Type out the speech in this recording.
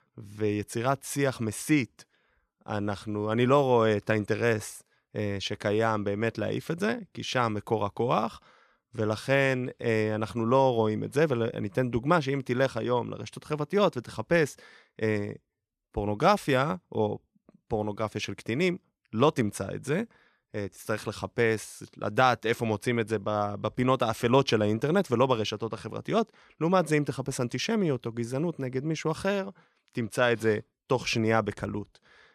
ויצירת שיח מסית, אנחנו, אני לא רואה את האינטרס שקיים באמת להעיף את זה, כי שם מקור הכוח. ולכן אנחנו לא רואים את זה, ואני אתן דוגמה שאם תלך היום לרשתות חברתיות ותחפש פורנוגרפיה או פורנוגרפיה של קטינים, לא תמצא את זה. תצטרך לחפש, לדעת איפה מוצאים את זה בפינות האפלות של האינטרנט ולא ברשתות החברתיות. לעומת זה, אם תחפש אנטישמיות או גזענות נגד מישהו אחר, תמצא את זה תוך שנייה בקלות.